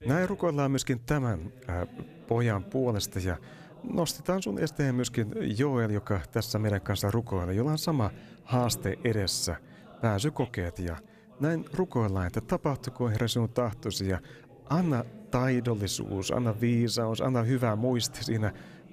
Näin rukoillaan myöskin tämän äh, pojan puolesta ja nostetaan sun esteen myöskin Joel, joka tässä meidän kanssa rukoillaan, jolla on sama haaste edessä, pääsykokeet näin rukoillaan, että tapahtuko Herra sinun tahtosi ja anna taidollisuus, anna viisaus, anna hyvää muisti siinä